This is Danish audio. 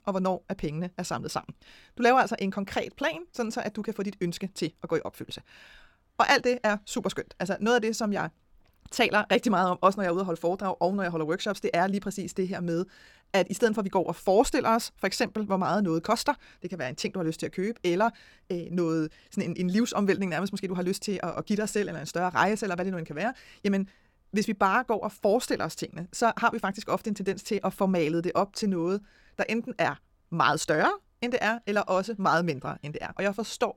og hvornår af pengene er samlet sammen. Du laver altså en konkret plan, sådan så at du kan få dit ønske til at gå i opfyldelse. Og alt det er super skønt. Altså noget af det, som jeg taler rigtig meget om også når jeg er ude og holde foredrag og når jeg holder workshops, det er lige præcis det her med at i stedet for at vi går og forestiller os for eksempel hvor meget noget koster, det kan være en ting du har lyst til at købe eller øh, noget sådan en en livsomvæltning nærmest måske du har lyst til at, at give dig selv eller en større rejse eller hvad det nu end kan være. Jamen hvis vi bare går og forestiller os tingene, så har vi faktisk ofte en tendens til at formale det op til noget, der enten er meget større end det er, eller også meget mindre end det er. Og jeg forstår